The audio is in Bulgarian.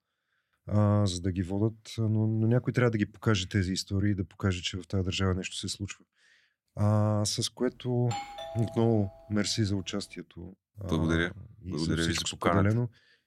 за да ги водят, но, но някой трябва да ги покаже тези истории, да покаже, че в тази държава нещо се случва. А, с което отново мерси за участието. Благодаря. А, и благодаря ви, Соксо, за,